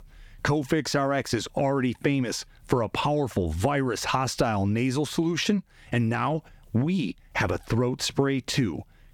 Cofix RX is already famous for a powerful virus hostile nasal solution, and now we have a throat spray, too